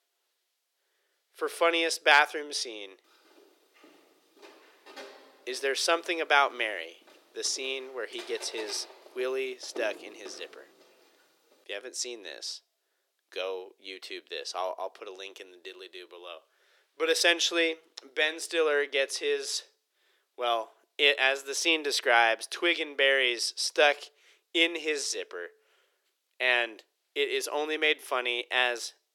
for funniest bathroom scene is there something about Mary? the scene where he gets his willie stuck in his zipper if you haven't seen this go youtube this i'll, I'll put a link in the diddly do below but essentially ben stiller gets his well it, as the scene describes twig and berries stuck in his zipper and it is only made funny as